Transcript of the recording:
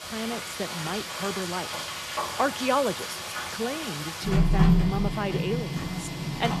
planets that might harbor life. Archaeologists claimed to have found mummified aliens, and